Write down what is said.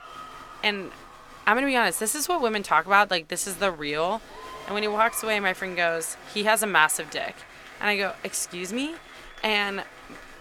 And I'm going to be honest, this is what women talk about. Like, this is the real. And when he walks away, my friend goes, He has a massive dick. And I go, Excuse me? And